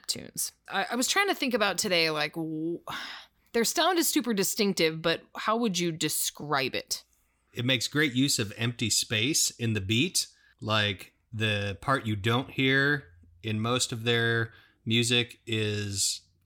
I, I was trying to think about today, like, their sound is super distinctive, but how would you describe it? It makes great use of empty space in the beat. Like, the part you don't hear in most of their music is